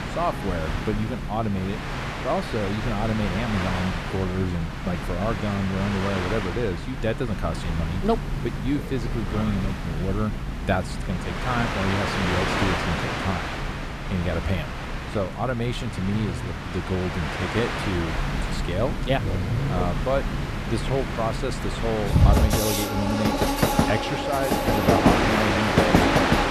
software, but you can automate it. But also, you can automate Amazon orders and like for our gum, your underwear, whatever it is. You that doesn't cost you any money. Nope. But you physically going and making the order, that's going to take time. Or you have somebody else do it. It's going to take time, and you got to pay them. So automation to me is the the golden ticket to to scale. Yeah. Uh, but this whole process, this whole automate, delegate, eliminate exercise is about optimizing your day